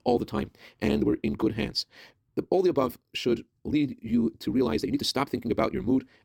all the time. And we're in good hands. The, all the above should lead you to realize that you need to stop thinking about your mood